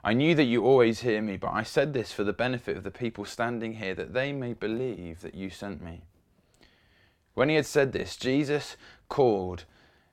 I knew that you always hear me, but I said this for the benefit of the people standing here, that they may believe that you sent me. When he had said this, Jesus called